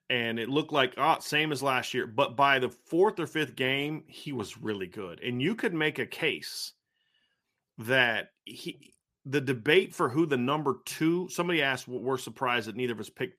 And it looked like, oh, same as last year. But by the fourth or fifth game, he was really good. And you could make a case that he the debate for who the number two. Somebody asked, well, We're surprised that neither of us picked